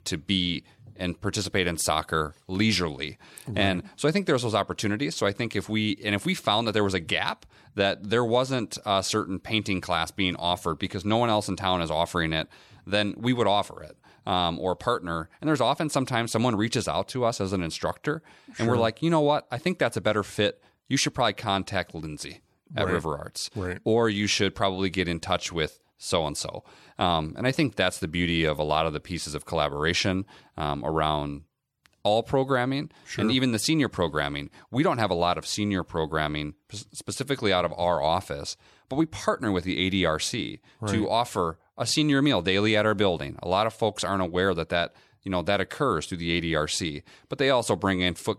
to be and participate in soccer leisurely right. and so i think there's those opportunities so i think if we and if we found that there was a gap that there wasn't a certain painting class being offered because no one else in town is offering it then we would offer it um, or a partner and there's often sometimes someone reaches out to us as an instructor sure. and we're like you know what i think that's a better fit you should probably contact lindsay at right. river arts right. or you should probably get in touch with so and so, and I think that's the beauty of a lot of the pieces of collaboration um, around all programming sure. and even the senior programming. We don't have a lot of senior programming p- specifically out of our office, but we partner with the ADRC right. to offer a senior meal daily at our building. A lot of folks aren't aware that that you know that occurs through the ADRC, but they also bring in